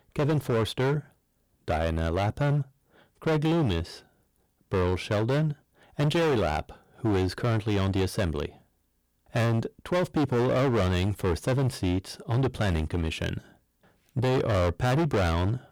Kevin Forster, Diana Lapham, Craig Loomis, Burl Sheldon and Jerry Lapp, who is currently on the assembly. And 12 people are running for seven seats on the Planning Commission. They are Patty Brown,